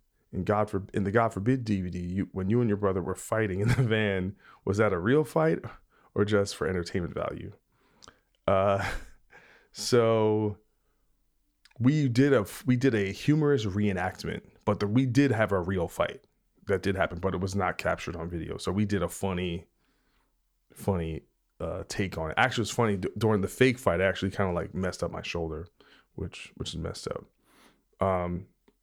in God for, in the God forbid DVD you, when you and your brother were fighting in the van was that a real fight or just for entertainment value? Uh, so we did a we did a humorous reenactment, but the, we did have a real fight that did happen, but it was not captured on video. So we did a funny funny uh, take on it. Actually, it's funny d- during the fake fight. I actually kind of like messed up my shoulder. Which which is messed up. Um,